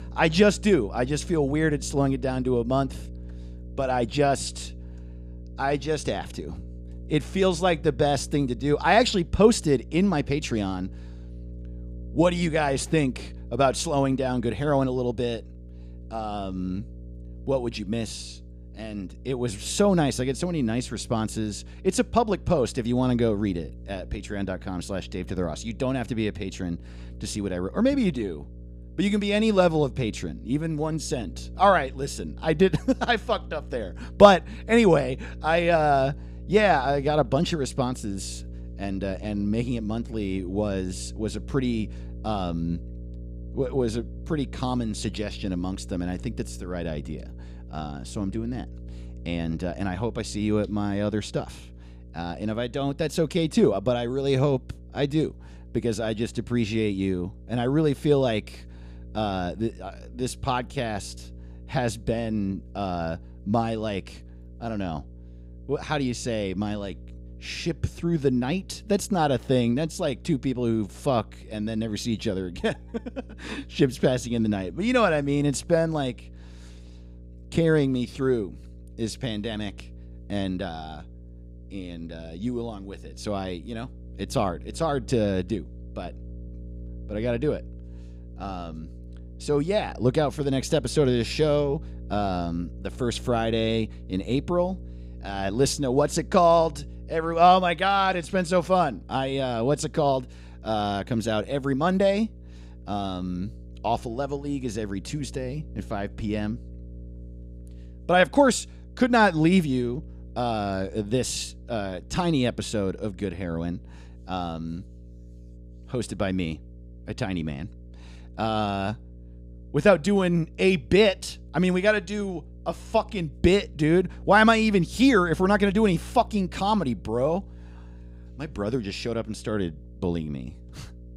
i just do i just feel weird at slowing it down to a month but i just i just have to it feels like the best thing to do i actually posted in my patreon what do you guys think about slowing down good heroin a little bit um what would you miss and it was so nice. I get so many nice responses. It's a public post if you want to go read it at patreon.com/ Dave to the Ross. You don't have to be a patron to see what I wrote or maybe you do. But you can be any level of patron, even one cent. All right, listen, I did I fucked up there. But anyway, I, uh, yeah, I got a bunch of responses and uh, and making it monthly was was a pretty um, was a pretty common suggestion amongst them, and I think that's the right idea. Uh, so I'm doing that, and uh, and I hope I see you at my other stuff. Uh, and if I don't, that's okay too. But I really hope I do because I just appreciate you, and I really feel like uh, th- uh, this podcast has been uh, my like I don't know wh- how do you say my like ship through the night. That's not a thing. That's like two people who fuck and then never see each other again. Ships passing in the night, but you know what I mean. It's been like. Carrying me through is pandemic, and uh, and uh, you along with it. So I, you know, it's hard. It's hard to do, but but I got to do it. Um. So yeah, look out for the next episode of the show. Um. The first Friday in April. Uh. Listen to what's it called? Every oh my god, it's been so fun. I uh. What's it called? Uh. Comes out every Monday. Um. Awful Level League is every Tuesday at five p.m. But I, of course, could not leave you uh, this uh, tiny episode of Good Heroin, um, hosted by me, a tiny man, uh, without doing a bit. I mean, we got to do a fucking bit, dude. Why am I even here if we're not going to do any fucking comedy, bro? My brother just showed up and started bullying me.